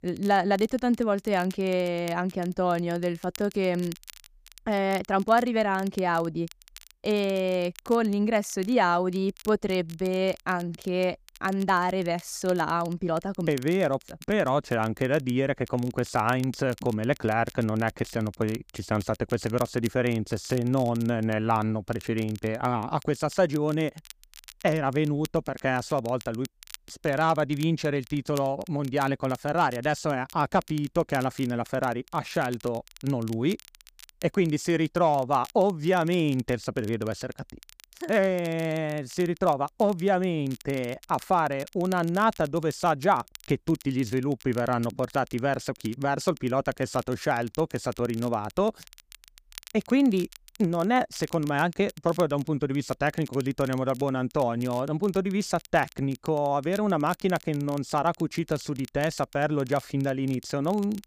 L'ha, l'ha detto tante volte anche, anche Antonio del fatto che eh, tra un po' arriverà anche Audi e con l'ingresso di Audi potrebbe anche andare verso un pilota come... È vero, però c'è anche da dire che comunque Sainz come Leclerc non è che siano poi, ci siano state queste grosse differenze se non nell'anno precedente a, a questa stagione era venuto perché a sua volta lui... Sperava di vincere il titolo mondiale con la Ferrari. Adesso è, ha capito che alla fine la Ferrari ha scelto non lui. E quindi si ritrova ovviamente. Sapete che essere cattivo. Si ritrova ovviamente a fare un'annata dove sa già che tutti gli sviluppi verranno portati verso chi? Verso il pilota che è stato scelto, che è stato rinnovato, e quindi. Non è secondo me anche proprio da un punto di vista tecnico così torniamo dal buon Antonio Da un punto di vista tecnico avere una macchina che non sarà cucita su di te Saperlo già fin dall'inizio non,